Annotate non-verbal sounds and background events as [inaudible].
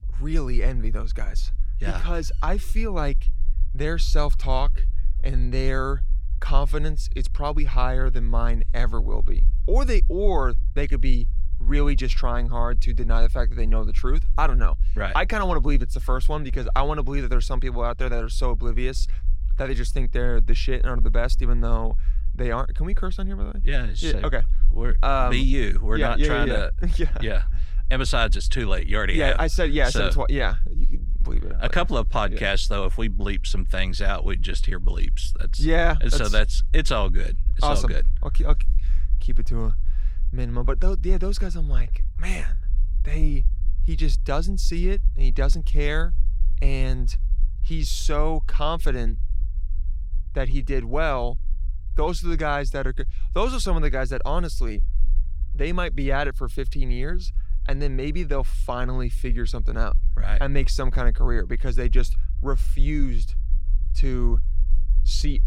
really envy those guys yeah. because I feel like their self-talk and their confidence is probably higher than mine ever will be. Or they or they could be really just trying hard to deny the fact that they know the truth. I don't know. Right. I kind of want to believe it's the first one because I want to believe that there's some people out there that are so oblivious that they just think they're the shit and are the best even though they aren't. Can we curse on here, by the way? Yeah. So yeah okay. We're, uh, um, be you. We're yeah, not yeah, trying yeah. to, [laughs] yeah. Yeah. And besides, it's too late. You already yeah, have I said, yeah. So I said it's what, yeah. You can believe it a like, couple of podcasts, yeah. though, if we bleep some things out, we just hear bleeps. That's, yeah. And that's, so that's, it's all good. It's awesome. all good. I'll keep, I'll keep it to a minimum. But though, yeah, those guys, I'm like, man, they, he just doesn't see it and he doesn't care. And he's so confident that he did well. Those are the guys that are. Those are some of the guys that honestly, they might be at it for fifteen years and then maybe they'll finally figure something out right. and make some kind of career because they just refused to see